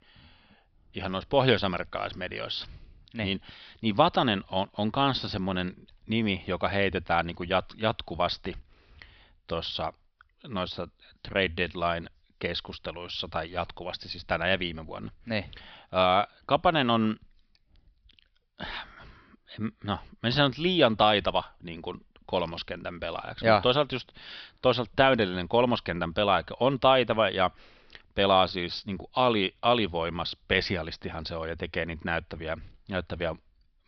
ihan noissa pohjois-amerikkalaisissa niin, niin Vatanen on, on kanssa semmoinen nimi, joka heitetään niin kuin jat, jatkuvasti tuossa noissa trade deadline keskusteluissa tai jatkuvasti siis tänä ja viime vuonna. Ne. Äh, Kapanen on, no, en sano, liian taitava niin kuin kolmoskentän pelaajaksi, ja. Mutta toisaalta, just, toisaalta täydellinen kolmoskentän pelaaja, on taitava ja pelaa siis niin ali, alivoimaspesialistihan se on ja tekee niitä näyttäviä näyttäviä